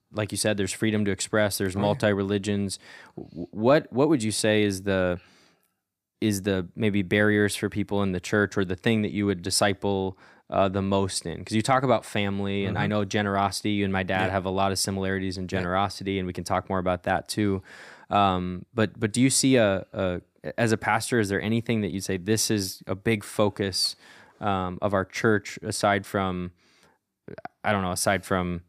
like you said there's freedom to express there's multi-religions oh, yeah. what what would you say is the is the maybe barriers for people in the church, or the thing that you would disciple uh, the most in? Because you talk about family, mm-hmm. and I know generosity. You and my dad yeah. have a lot of similarities in generosity, yeah. and we can talk more about that too. Um, but but do you see a, a as a pastor? Is there anything that you'd say this is a big focus um, of our church aside from I don't know, aside from